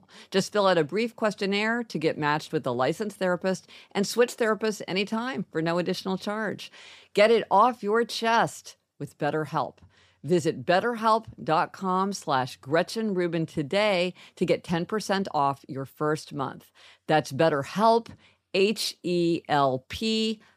Just fill out a brief questionnaire to get matched with a licensed therapist, and switch therapists anytime for no additional charge. Get it off your chest with BetterHelp. Visit BetterHelp.com/slash/GretchenRubin today to get 10% off your first month. That's BetterHelp, H-E-L-P.